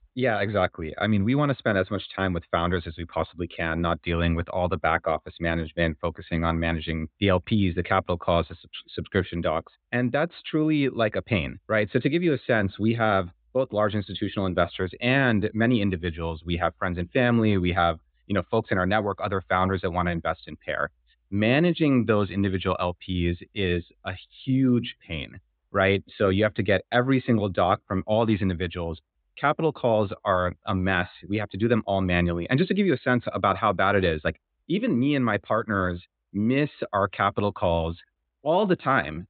Yeah, exactly. I mean, we want to spend as much time with founders as we possibly can, not dealing with all the back office management, focusing on managing the LPs, the capital costs, the subscription docs and that's truly like a pain right so to give you a sense we have both large institutional investors and many individuals we have friends and family we have you know folks in our network other founders that want to invest in pair managing those individual LPs is a huge pain right so you have to get every single doc from all these individuals capital calls are a mess we have to do them all manually and just to give you a sense about how bad it is like even me and my partners miss our capital calls all the time,